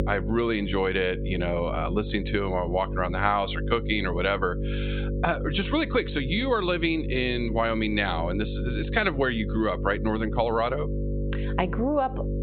I really enjoyed it. You know, uh, listening to them while walking around the house or cooking or whatever. Uh, just really quick so you are living in wyoming now and this is it's kind of where you grew up right northern colorado i grew up